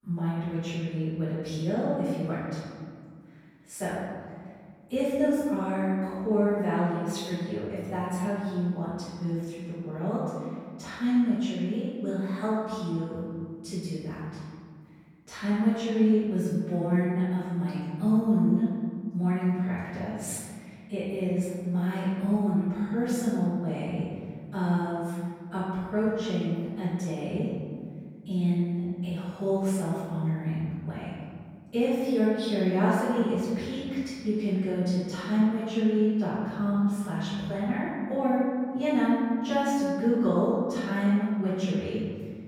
mind witchery would appeal if you weren't. So, if those are core values for you, if that's how you want to move through the world, Time Witchery will help you to do that. Time Witchery was born of my own morning practice. It is my own personal way of approaching a day in a whole self honoring way. If your curiosity is piqued, you can go to timewitchery.com slash planner or, you know, just Google Time Witchery